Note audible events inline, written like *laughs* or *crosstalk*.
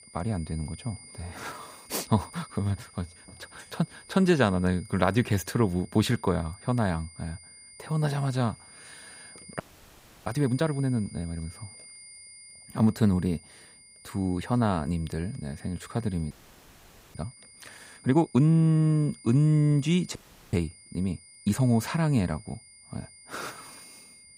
말이 안 되는 거죠. 네. 그러면 천재잖아 라디오 게스트로 보실 거야. 현아양. 예. 태어나자마자 라디오에 문자를 보내는 네막 이러면서 아무튼 우리 두 현아님들 네, 생일 축하드립니다. 그리고 은은지 제이님이 이성호 사랑해라고 *laughs*